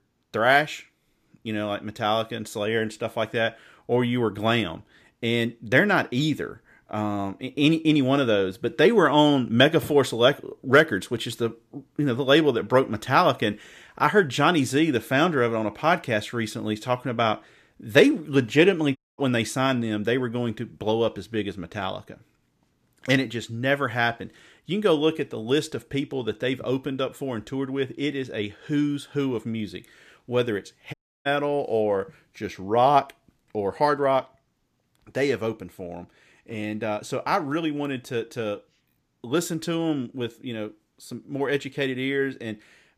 thrash, you know, like Metallica and Slayer and stuff like that, or you were glam, and they're not either um, any any one of those. But they were on Megaforce Le- Records, which is the you know the label that broke Metallica. And I heard Johnny Z, the founder of it, on a podcast recently talking about. They legitimately thought when they signed them, they were going to blow up as big as Metallica, and it just never happened. You can go look at the list of people that they've opened up for and toured with; it is a who's who of music, whether it's heavy metal or just rock or hard rock. They have opened for them, and uh, so I really wanted to to listen to them with you know some more educated ears. And